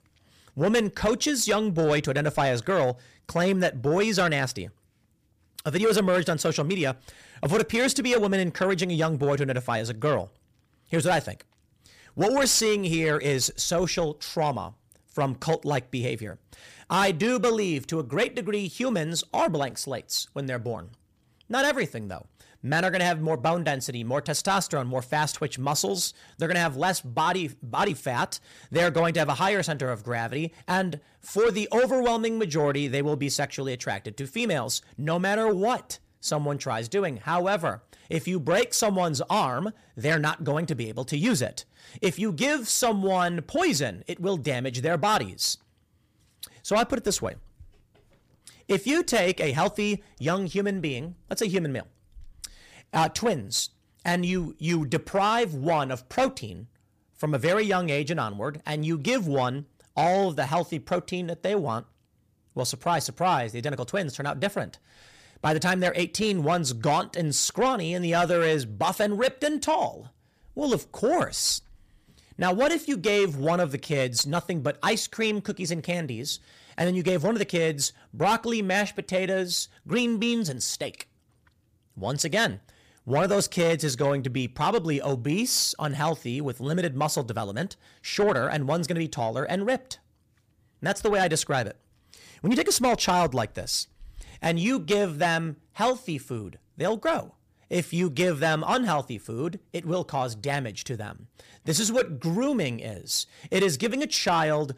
woman coaches young boy to identify as girl, claim that boys are nasty. A video has emerged on social media of what appears to be a woman encouraging a young boy to identify as a girl. Here's what I think What we're seeing here is social trauma from cult like behavior. I do believe, to a great degree, humans are blank slates when they're born. Not everything, though. Men are gonna have more bone density, more testosterone, more fast twitch muscles, they're gonna have less body body fat, they're going to have a higher center of gravity, and for the overwhelming majority, they will be sexually attracted to females, no matter what someone tries doing. However, if you break someone's arm, they're not going to be able to use it. If you give someone poison, it will damage their bodies. So I put it this way if you take a healthy young human being, let's say human male. Uh, twin's and you you deprive one of protein from a very young age and onward and you give one all of the healthy protein that they want well surprise surprise the identical twins turn out different by the time they're eighteen one's gaunt and scrawny and the other is buff and ripped and tall well of course now what if you gave one of the kids nothing but ice cream cookies and candies and then you gave one of the kids broccoli mashed potatoes green beans and steak once again one of those kids is going to be probably obese, unhealthy, with limited muscle development, shorter, and one's gonna be taller and ripped. And that's the way I describe it. When you take a small child like this and you give them healthy food, they'll grow. If you give them unhealthy food, it will cause damage to them. This is what grooming is it is giving a child